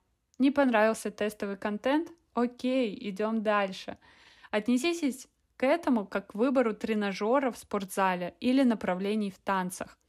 Не понравился тестовый контент? Окей, идем дальше. Отнеситесь к этому как к выбору тренажера в спортзале или направлений в танцах.